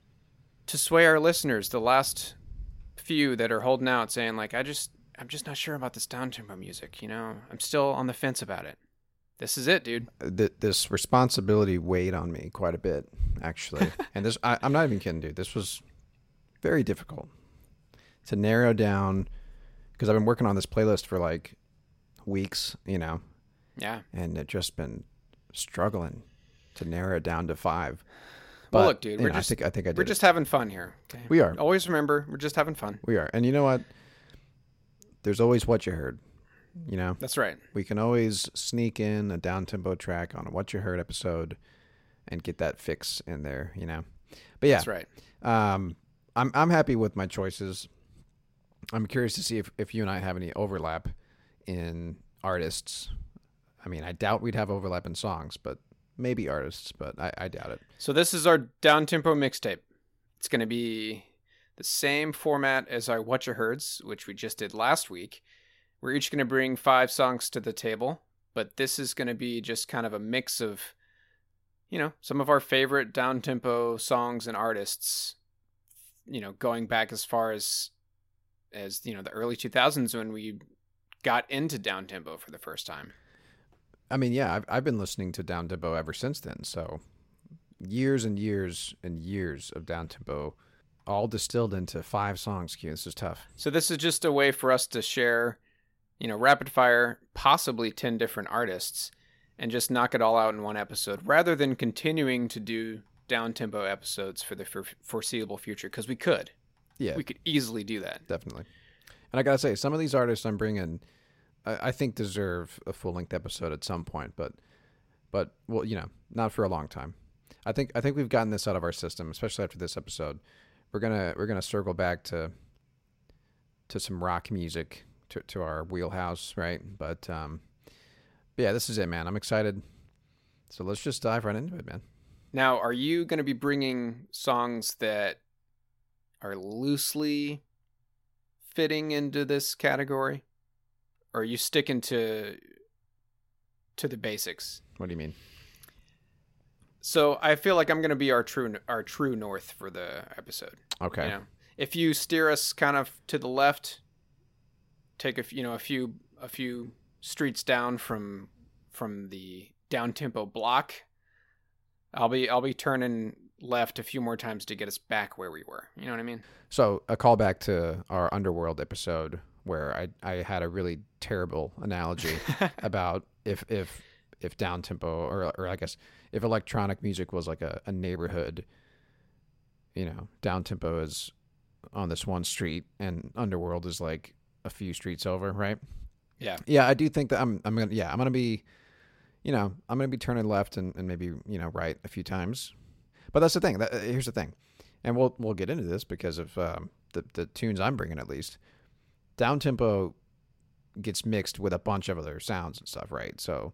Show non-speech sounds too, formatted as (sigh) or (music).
to sway our listeners the last few that are holding out saying like i just i'm just not sure about this down to music you know i'm still on the fence about it this is it dude the, this responsibility weighed on me quite a bit actually and this (laughs) I, i'm not even kidding dude this was very difficult to narrow down because i've been working on this playlist for like weeks you know yeah and it just been struggling to narrow it down to five but, well, look, dude, we're just it. having fun here. Okay. We are always remember we're just having fun. We are, and you know what? There's always what you heard, you know. That's right. We can always sneak in a down tempo track on a what you heard episode, and get that fix in there, you know. But yeah, that's right. Um, I'm I'm happy with my choices. I'm curious to see if, if you and I have any overlap in artists. I mean, I doubt we'd have overlap in songs, but. Maybe artists, but I, I doubt it. So this is our down mixtape. It's going to be the same format as our Whatcha Herds, which we just did last week. We're each going to bring five songs to the table, but this is going to be just kind of a mix of, you know, some of our favorite down songs and artists, you know, going back as far as, as you know, the early 2000s when we got into down for the first time i mean yeah I've, I've been listening to down tempo ever since then so years and years and years of down tempo all distilled into five songs Q. this is tough so this is just a way for us to share you know rapid fire possibly 10 different artists and just knock it all out in one episode rather than continuing to do down tempo episodes for the for foreseeable future because we could yeah we could easily do that definitely and i gotta say some of these artists i'm bringing I think deserve a full length episode at some point, but but well, you know, not for a long time. I think I think we've gotten this out of our system, especially after this episode. We're gonna we're gonna circle back to to some rock music to to our wheelhouse, right? But um but yeah, this is it, man. I'm excited. So let's just dive right into it, man. Now, are you going to be bringing songs that are loosely fitting into this category? Are you sticking to to the basics? what do you mean? So I feel like I'm gonna be our true our true north for the episode, okay you know? if you steer us kind of to the left, take a you know a few a few streets down from from the down tempo block i'll be I'll be turning left a few more times to get us back where we were. you know what I mean so a callback to our underworld episode. Where I, I had a really terrible analogy (laughs) about if if if down tempo or or I guess if electronic music was like a, a neighborhood, you know, down tempo is on this one street and underworld is like a few streets over, right? Yeah, yeah. I do think that I'm I'm gonna yeah I'm gonna be you know I'm gonna be turning left and, and maybe you know right a few times, but that's the thing. That, here's the thing, and we'll we'll get into this because of uh, the the tunes I'm bringing at least. Down tempo gets mixed with a bunch of other sounds and stuff, right? So